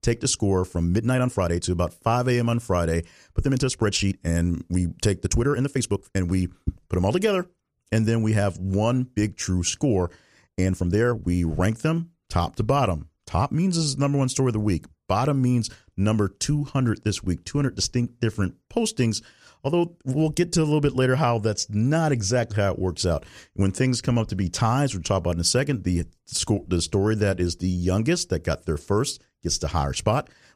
take the score from midnight on Friday to about 5 a.m. on Friday, put them into a spreadsheet, and we take the Twitter and the Facebook and we put them all together. And then we have one big true score. And from there, we rank them. Top to bottom. Top means this is number one story of the week. Bottom means number two hundred this week. Two hundred distinct different postings. Although we'll get to a little bit later how that's not exactly how it works out. When things come up to be ties, we'll talk about in a second. The the story that is the youngest that got their first gets the higher spot.